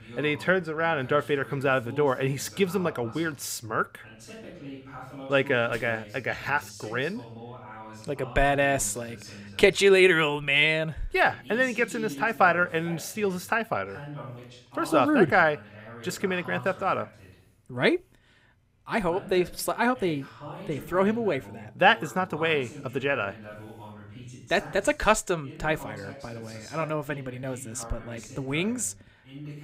and then he turns around, and Darth Vader comes out of the door, and he gives him like a weird smirk, like a like a like a half grin. Like a badass, like catch you later, old man. Yeah, and then he gets in this tie fighter and steals his tie fighter. First so off, rude. that guy just committed grand theft auto, right? I hope they, I hope they, they throw him away for that. That is not the way of the Jedi. That that's a custom tie fighter, by the way. I don't know if anybody knows this, but like the wings,